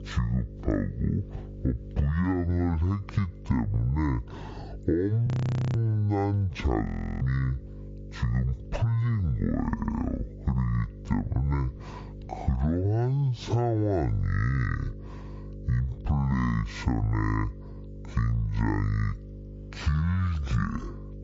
지급하고 뭐 부양을 했기 때문에 엄청난 자금이 지금 풀린 거예요.그러기 때문에 그러한 상황이 인플레이션에 굉장히 길게